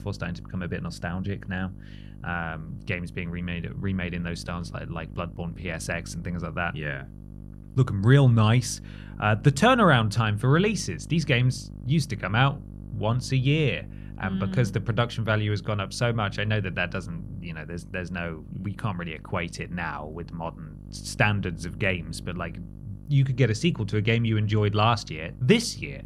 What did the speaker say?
starting to become a bit nostalgic now. Um, games being remade, remade in those styles, like like Bloodborne PSX and things like that. Yeah, looking real nice. Uh, the turnaround time for releases. These games used to come out once a year. And mm. because the production value has gone up so much, I know that that doesn't, you know, there's, there's no, we can't really equate it now with modern standards of games. But like, you could get a sequel to a game you enjoyed last year this year,